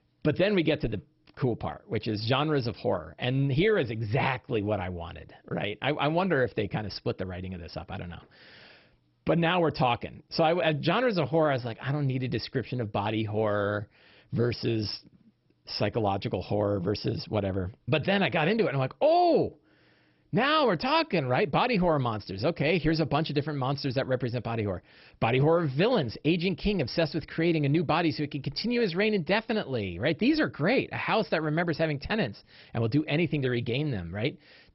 But then we get to the cool part, which is genres of horror. And here is exactly what I wanted, right? I, I wonder if they kind of split the writing of this up. I don't know. But now we're talking. So I, at genres of horror, I was like, I don't need a description of body horror versus psychological horror versus whatever. But then I got into it and I'm like, oh, now we're talking, right? Body horror monsters. Okay, here's a bunch of different monsters that represent body horror. Body horror villains, aging king obsessed with creating a new body so he can continue his reign indefinitely, right? These are great. A house that remembers having tenants and will do anything to regain them, right?